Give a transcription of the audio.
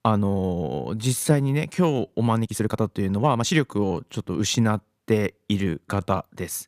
あの実際にね今日お招きする方というのはまあ視力をちょっと失っている方です